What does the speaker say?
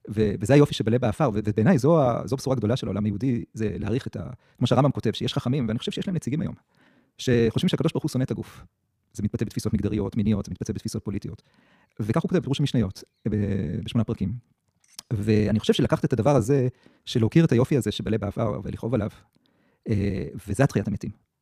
ו, וזה היופי שבלה האפר, ובעיניי זו, זו בשורה גדולה של העולם היהודי, זה להעריך את ה... כמו שהרמב״ם כותב, שיש חכמים, ואני חושב שיש להם נציגים היום, שחושבים שהקדוש ברוך הוא שונא את הגוף. זה מתבטא בתפיסות מגדריות, מיניות, זה מתבטא בתפיסות פוליטיות. וכך הוא כותב, בפירוש המשניות, ב- בשמונה פרקים. ואני חושב שלקחת את הדבר הזה של להוקיר את היופי הזה שבלה בעבר ולכאוב עליו, וזה התחיית המתים.